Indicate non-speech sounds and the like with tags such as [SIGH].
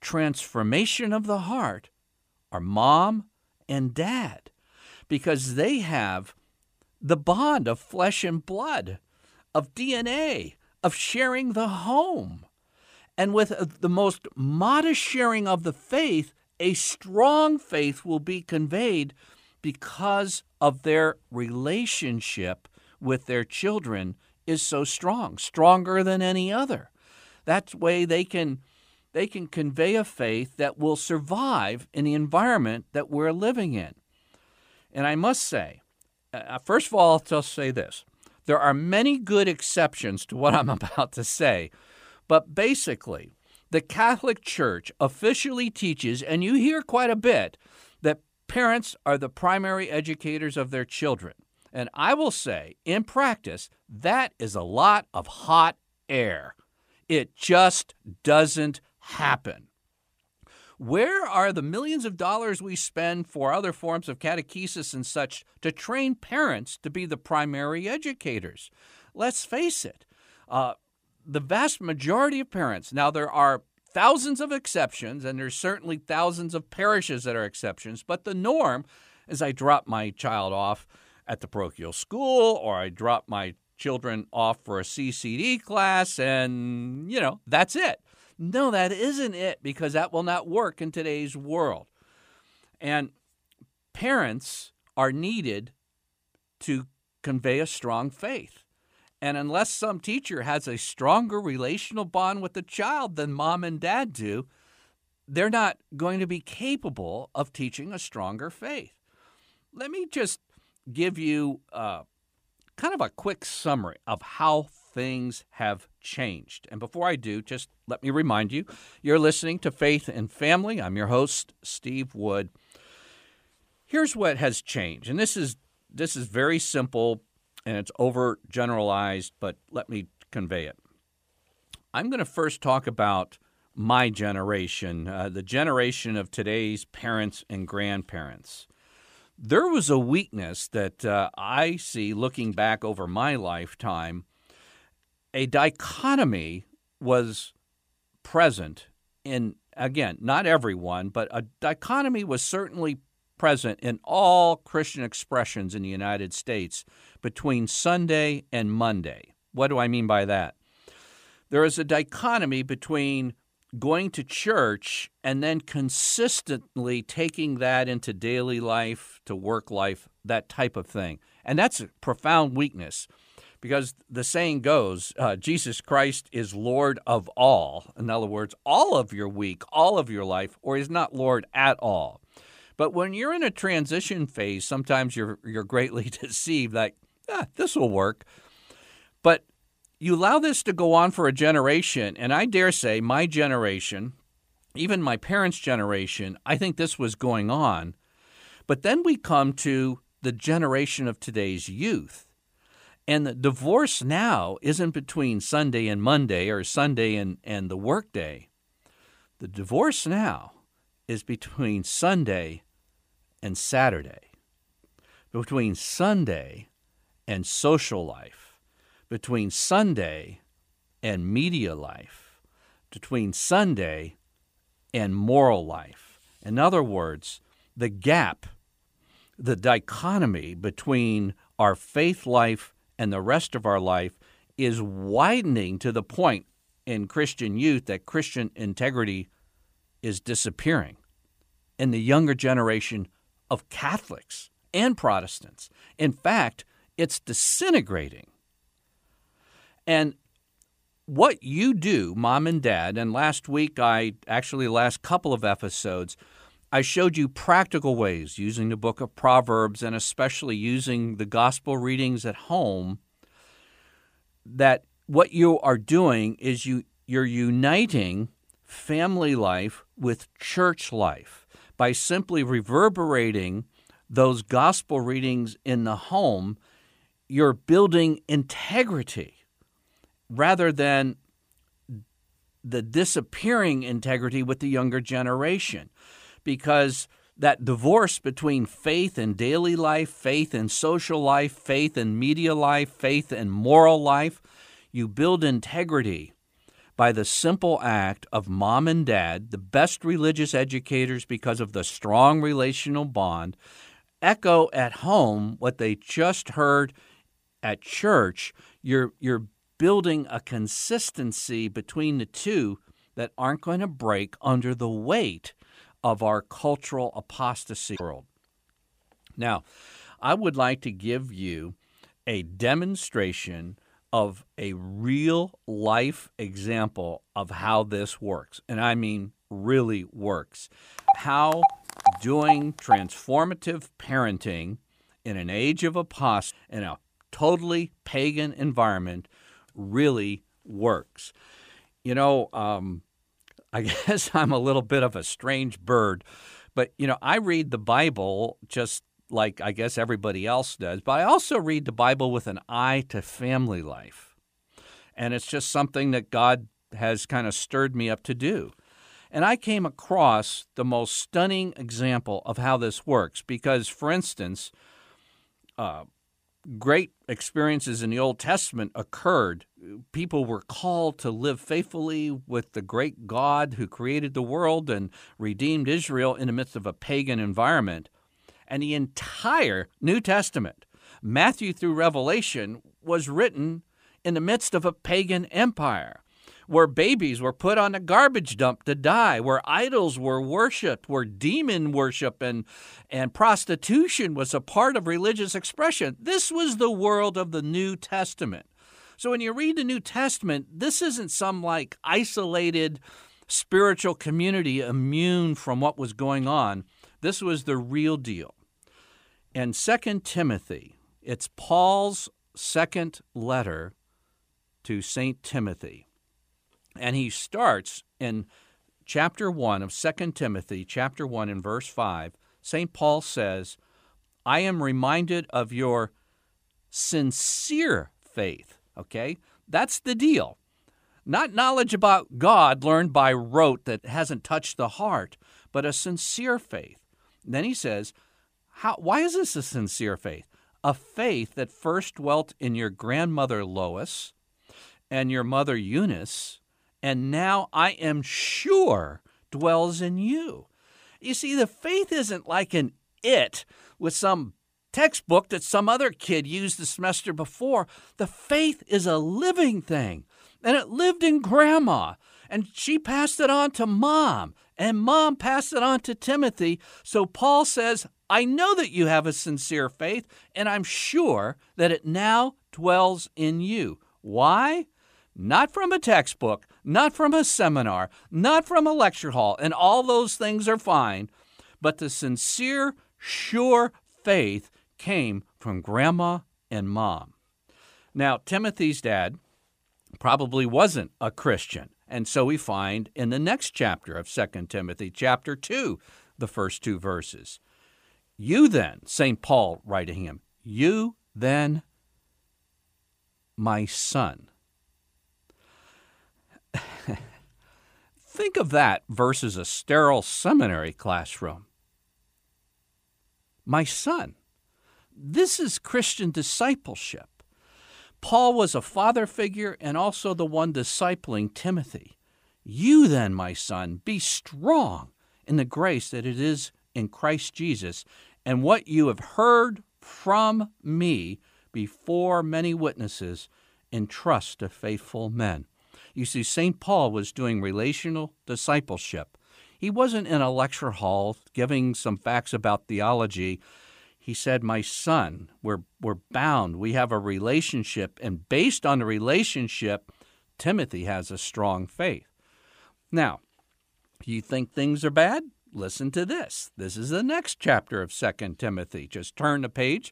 transformation of the heart. Our mom and dad, because they have the bond of flesh and blood, of DNA, of sharing the home, and with the most modest sharing of the faith, a strong faith will be conveyed, because of their relationship with their children is so strong, stronger than any other. That way, they can. They can convey a faith that will survive in the environment that we're living in. And I must say, first of all, I'll just say this there are many good exceptions to what I'm about to say, but basically, the Catholic Church officially teaches, and you hear quite a bit, that parents are the primary educators of their children. And I will say, in practice, that is a lot of hot air. It just doesn't. Happen. Where are the millions of dollars we spend for other forms of catechesis and such to train parents to be the primary educators? Let's face it, uh, the vast majority of parents, now there are thousands of exceptions, and there's certainly thousands of parishes that are exceptions, but the norm is I drop my child off at the parochial school or I drop my children off for a CCD class, and you know, that's it no that isn't it because that will not work in today's world and parents are needed to convey a strong faith and unless some teacher has a stronger relational bond with the child than mom and dad do they're not going to be capable of teaching a stronger faith let me just give you a, kind of a quick summary of how things have changed and before i do just let me remind you you're listening to faith and family i'm your host steve wood here's what has changed and this is this is very simple and it's over generalized but let me convey it i'm going to first talk about my generation uh, the generation of today's parents and grandparents there was a weakness that uh, i see looking back over my lifetime a dichotomy was present in, again, not everyone, but a dichotomy was certainly present in all Christian expressions in the United States between Sunday and Monday. What do I mean by that? There is a dichotomy between going to church and then consistently taking that into daily life, to work life, that type of thing. And that's a profound weakness because the saying goes uh, jesus christ is lord of all in other words all of your week all of your life or he's not lord at all but when you're in a transition phase sometimes you're, you're greatly [LAUGHS] deceived like ah, this will work but you allow this to go on for a generation and i dare say my generation even my parents generation i think this was going on but then we come to the generation of today's youth and the divorce now isn't between sunday and monday or sunday and, and the workday. the divorce now is between sunday and saturday, between sunday and social life, between sunday and media life, between sunday and moral life. in other words, the gap, the dichotomy between our faith life, and the rest of our life is widening to the point in Christian youth that Christian integrity is disappearing in the younger generation of Catholics and Protestants. In fact, it's disintegrating. And what you do, Mom and Dad, and last week, I actually, the last couple of episodes, i showed you practical ways using the book of proverbs and especially using the gospel readings at home that what you are doing is you, you're uniting family life with church life by simply reverberating those gospel readings in the home. you're building integrity rather than the disappearing integrity with the younger generation. Because that divorce between faith and daily life, faith and social life, faith and media life, faith and moral life, you build integrity by the simple act of mom and dad, the best religious educators because of the strong relational bond, echo at home what they just heard at church. You're, you're building a consistency between the two that aren't going to break under the weight. Of our cultural apostasy world. Now, I would like to give you a demonstration of a real life example of how this works. And I mean, really works. How doing transformative parenting in an age of apostasy, in a totally pagan environment, really works. You know, um, I guess I'm a little bit of a strange bird. But you know, I read the Bible just like I guess everybody else does, but I also read the Bible with an eye to family life. And it's just something that God has kind of stirred me up to do. And I came across the most stunning example of how this works because for instance, uh Great experiences in the Old Testament occurred. People were called to live faithfully with the great God who created the world and redeemed Israel in the midst of a pagan environment. And the entire New Testament, Matthew through Revelation, was written in the midst of a pagan empire where babies were put on a garbage dump to die, where idols were worshipped, where demon worship and, and prostitution was a part of religious expression. this was the world of the new testament. so when you read the new testament, this isn't some like isolated spiritual community immune from what was going on. this was the real deal. and 2 timothy, it's paul's second letter to st. timothy. And he starts in chapter one of 2 Timothy, chapter one, in verse five. St. Paul says, I am reminded of your sincere faith. Okay? That's the deal. Not knowledge about God learned by rote that hasn't touched the heart, but a sincere faith. And then he says, How, Why is this a sincere faith? A faith that first dwelt in your grandmother Lois and your mother Eunice and now i am sure dwells in you you see the faith isn't like an it with some textbook that some other kid used the semester before the faith is a living thing and it lived in grandma and she passed it on to mom and mom passed it on to timothy so paul says i know that you have a sincere faith and i'm sure that it now dwells in you why not from a textbook not from a seminar not from a lecture hall and all those things are fine but the sincere sure faith came from grandma and mom now timothy's dad probably wasn't a christian and so we find in the next chapter of second timothy chapter 2 the first two verses you then st paul writing him you then my son [LAUGHS] Think of that versus a sterile seminary classroom. My son, this is Christian discipleship. Paul was a father figure and also the one discipling Timothy. You, then, my son, be strong in the grace that it is in Christ Jesus, and what you have heard from me before many witnesses, in trust to faithful men. You see, St. Paul was doing relational discipleship. He wasn't in a lecture hall giving some facts about theology. He said, My son, we're, we're bound. We have a relationship. And based on the relationship, Timothy has a strong faith. Now, you think things are bad? Listen to this. This is the next chapter of 2 Timothy. Just turn the page